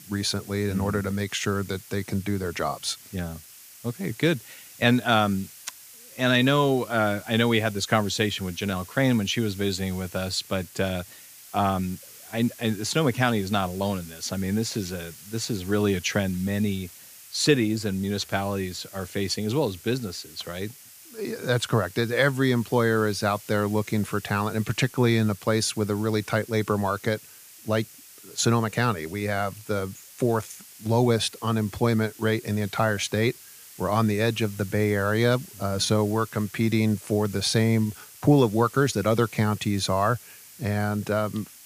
recently mm-hmm. in order to make sure that they can do their jobs. Yeah, okay, good. And um, and I know uh, I know we had this conversation with Janelle Crane when she was visiting with us, but and uh, um, I, I, Sonoma County is not alone in this. I mean, this is a this is really a trend many cities and municipalities are facing as well as businesses right that's correct every employer is out there looking for talent and particularly in a place with a really tight labor market like sonoma county we have the fourth lowest unemployment rate in the entire state we're on the edge of the bay area uh, so we're competing for the same pool of workers that other counties are and um,